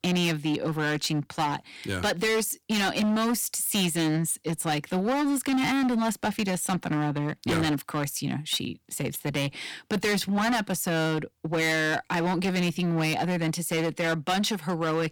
Any of the overarching plot. Yeah. But there's, you know, in most seasons, it's like the world is gonna end unless Buffy does something or other. And yeah. then of course, you know, she saves the day. But there's one episode where I won't give anything away other than to say that there are a bunch of